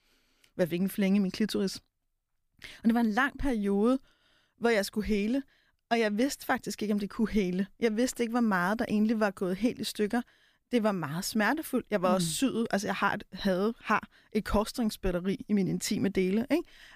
Hvad vil flænge min klitoris? Og det var en lang periode, hvor jeg skulle hele. Og jeg vidste faktisk ikke, om det kunne hele. Jeg vidste ikke, hvor meget der egentlig var gået helt i stykker. Det var meget smertefuldt. Jeg var mm. også syg. Altså, jeg har et, havde, har et kostringsbatteri i mine intime dele.